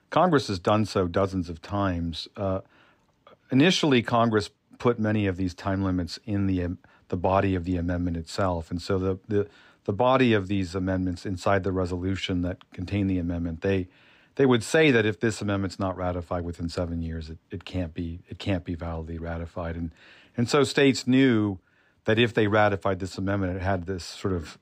Congress has done so dozens of times uh, initially, Congress put many of these time limits in the, um, the body of the amendment itself, and so the the the body of these amendments inside the resolution that contain the amendment they they would say that if this amendment 's not ratified within seven years it can it can 't be, be validly ratified and and so states knew that if they ratified this amendment it had this sort of